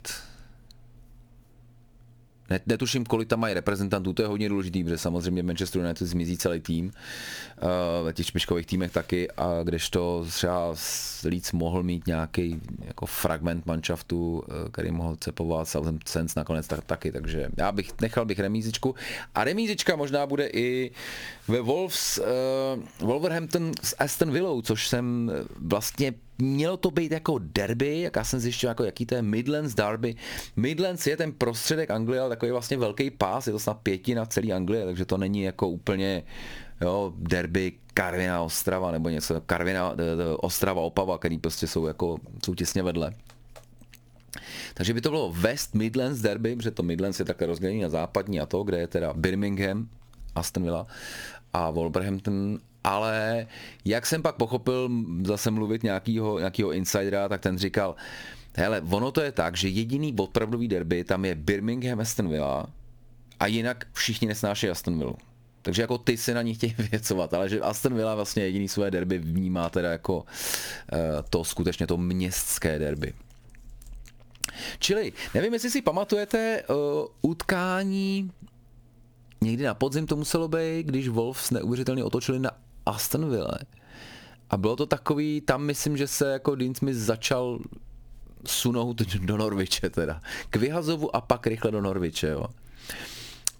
Netuším, kolik tam mají reprezentantů, to je hodně důležitý, protože samozřejmě v Manchesteru United zmizí celý tým, uh, ve těch špiškových týmech taky, a kdežto třeba Líc mohl mít nějaký jako fragment manšaftu, který mohl cepovat Southam Sense nakonec tak, taky. Takže já bych nechal bych remízičku. A remízička možná bude i ve Wolves, uh, Wolverhampton s Aston Villou, což jsem vlastně, mělo to být jako derby, jak já jsem zjišťoval, jako jaký to je Midlands derby. Midlands je ten prostředek Anglie, ale takový vlastně velký pás, je to snad pětina celé Anglie, takže to není jako úplně Jo, derby Karvina Ostrava, nebo něco, Karvina d, d, Ostrava Opava, který prostě jsou jako, jsou tisně vedle. Takže by to bylo West Midlands derby, protože to Midlands je také rozdělený na západní a to, kde je teda Birmingham, Aston Villa a Wolverhampton, ale jak jsem pak pochopil zase mluvit nějakýho, nějakýho insidera, tak ten říkal, hele, ono to je tak, že jediný bodpravdový derby tam je Birmingham, Aston Villa a jinak všichni nesnáší Aston Villa. Takže jako ty se na nich chtějí věcovat, ale že Aston Villa vlastně jediný svoje derby vnímá teda jako uh, to skutečně to městské derby. Čili, nevím jestli si pamatujete, uh, utkání někdy na podzim to muselo být, když Wolves neuvěřitelně otočili na Aston Villa. A bylo to takový, tam myslím, že se jako Dean Smith začal sunout do Norviče teda, k Vyhazovu a pak rychle do Norviče,